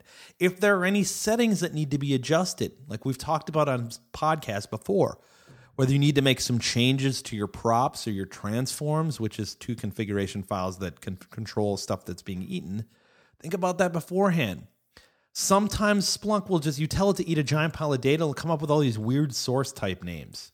If there are any settings that need to be adjusted, like we've talked about on podcasts before, whether you need to make some changes to your props or your transforms, which is two configuration files that can control stuff that's being eaten, think about that beforehand. Sometimes Splunk will just you tell it to eat a giant pile of data, it'll come up with all these weird source type names.